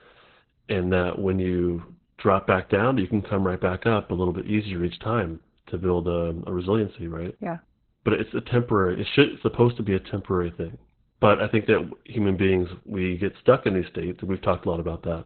and that when you drop back down you can come right back up a little bit easier each time to build a, a resiliency right yeah but it's a temporary It should, it's supposed to be a temporary thing but i think that human beings we get stuck in these states and we've talked a lot about that